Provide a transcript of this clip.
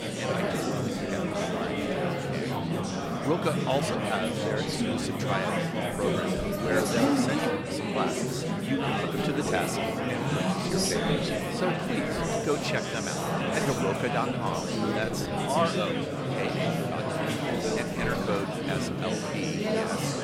and I totally forget that I'm wearing them throughout the day. Roka also has their exclusive try at home program where they'll send you some glasses. You can put them to the test and purchase your favorite. So please go check them out. Head to roka.com. That's R O K A.com. And enter code SLB, yes,